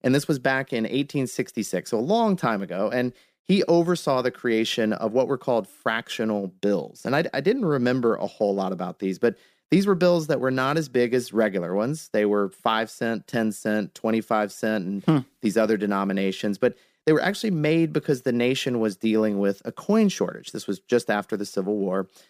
and this was back in eighteen sixty six so a long time ago and he oversaw the creation of what were called fractional bills. And I, I didn't remember a whole lot about these, but these were bills that were not as big as regular ones. They were 5 cent, 10 cent, 25 cent, and hmm. these other denominations. But they were actually made because the nation was dealing with a coin shortage. This was just after the Civil War.